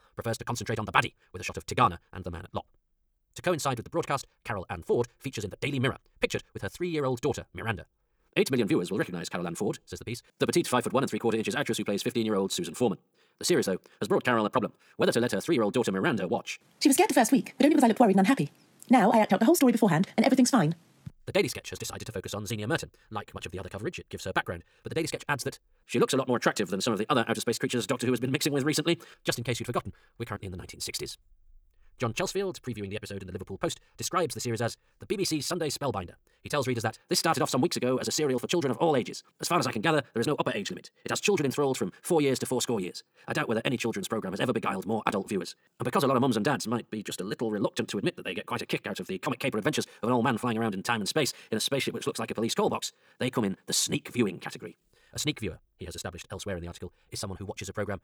prefers to concentrate on the baddy with a shot of tigana and the man at lop to coincide with the broadcast carol ann ford features in the daily mirror pictured with her three-year-old daughter miranda eight million viewers will recognise carol ann ford says the piece the petite five-foot-one-and-three-quarter-inches actress who plays fifteen-year-old susan Foreman. the series though has brought carol a problem whether to let her three year old daughter Miranda watch. She was scared the first week, but only because I looked worried and unhappy. Now I act out the whole story beforehand, and everything's fine. The Daily Sketch has decided to focus on Xenia Merton. Like much of the other coverage, it gives her background. But the Daily Sketch adds that she looks a lot more attractive than some of the other outer space creatures Doctor Who has been mixing with recently. Just in case you'd forgotten, we're currently in the 1960s. John Chelsfield, previewing the episode in the Liverpool Post, describes the series as the BBC's Sunday Spellbinder. He tells readers that this started off some weeks ago as a serial for children of all ages. As far as I can gather, there is no upper age limit. It has children enthralled from four years to four score years. I doubt whether any children's programme has ever beguiled more adult viewers. And because a lot of mums and dads might be just a little reluctant to admit that they get quite a kick out of the comic caper adventures of an old man flying around in time and space in a spaceship which looks like a police call box, they come in the sneak viewing category. A sneak viewer, he has established elsewhere in the article, is someone who watches a programme